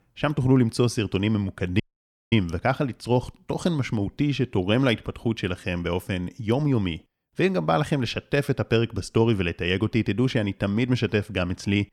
שם תוכלו למצוא סרטונים ממוקדים, וככה לצרוך תוכן משמעותי שתורם להתפתחות שלכם באופן יומיומי. ואם גם בא לכם לשתף את הפרק בסטורי ו